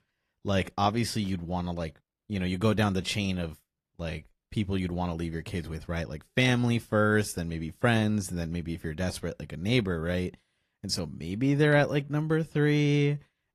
Like, obviously, you'd want to like, you know, you go down the chain of like people you'd want to leave your kids with, right? Like family first, then maybe friends, and then maybe if you're desperate, like a neighbor, right? And so maybe they're at like number three